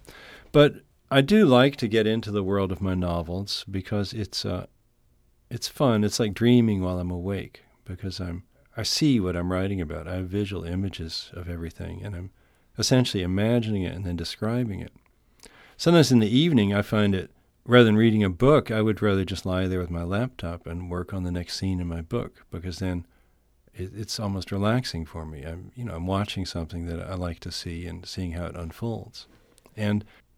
but I do like to get into the world of my novels because it's a it's fun. It's like dreaming while I'm awake because I'm—I see what I'm writing about. I have visual images of everything, and I'm essentially imagining it and then describing it. Sometimes in the evening, I find it rather than reading a book, I would rather just lie there with my laptop and work on the next scene in my book because then it, it's almost relaxing for me. I'm—you know—I'm watching something that I like to see and seeing how it unfolds, and.